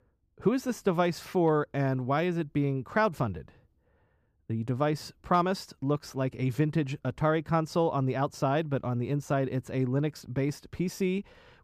Who is this device for and why is it being crowdfunded? The device promised looks like a vintage Atari console on the outside, but on the inside, it's a Linux based PC.